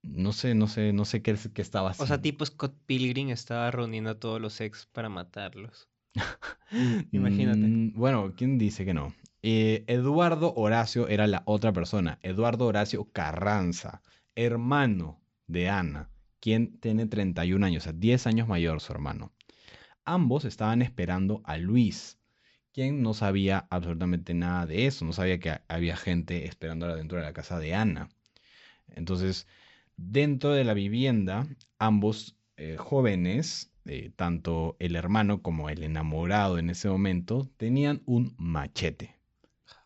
No sé, no sé, no sé qué, qué estaba haciendo. O sea, tipo Scott Pilgrim estaba reuniendo a todos los ex para matarlos. Imagínate. Mm, bueno, ¿quién dice que no? Eh, Eduardo Horacio era la otra persona. Eduardo Horacio Carranza, hermano de Ana, quien tiene 31 años, o sea, 10 años mayor su hermano. Ambos estaban esperando a Luis, quien no sabía absolutamente nada de eso. No sabía que había gente esperando adentro de la casa de Ana. Entonces, dentro de la vivienda, ambos eh, jóvenes, eh, tanto el hermano como el enamorado en ese momento, tenían un machete.